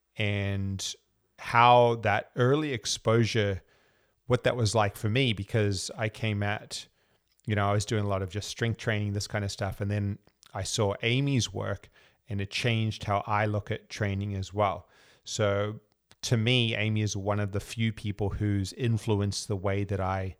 and how that early exposure, what that was like for me, because i came at, you know i was doing a lot of just strength training this kind of stuff and then i saw amy's work and it changed how i look at training as well so to me amy is one of the few people who's influenced the way that i